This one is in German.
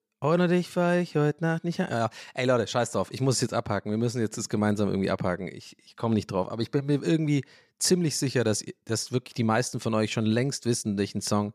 Oder dich war ich heute Nacht nicht äh, Ey Leute, scheiß drauf. Ich muss es jetzt abhaken. Wir müssen jetzt das gemeinsam irgendwie abhaken. Ich, ich komme nicht drauf. Aber ich bin mir irgendwie ziemlich sicher, dass, dass wirklich die meisten von euch schon längst wissen, welchen Song